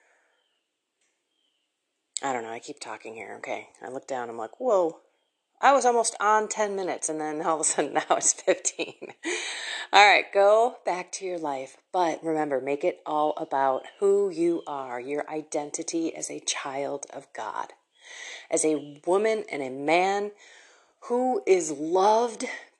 I don't know. I keep talking here. Okay. I look down. I'm like, whoa. I was almost on 10 minutes and then all of a sudden now it's 15. All right. Go back to your life. But remember, make it all about who you are, your identity as a child of God, as a woman and a man who is loved.